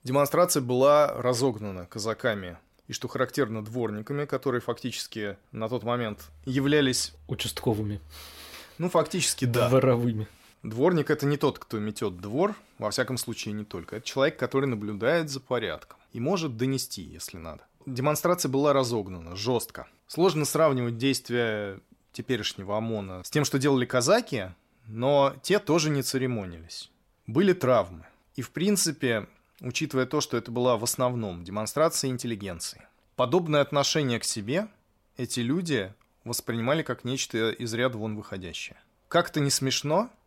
Демонстрация была разогнана казаками и, что характерно, дворниками, которые фактически на тот момент являлись... Участковыми. Ну, фактически, Доворовыми. да. Дворовыми. Дворник – это не тот, кто метет двор, во всяком случае, не только. Это человек, который наблюдает за порядком и может донести, если надо. Демонстрация была разогнана жестко. Сложно сравнивать действия теперешнего ОМОНа с тем, что делали казаки, но те тоже не церемонились. Были травмы. И, в принципе, учитывая то, что это была в основном демонстрация интеллигенции. Подобное отношение к себе эти люди воспринимали как нечто из ряда вон выходящее. Как-то не смешно,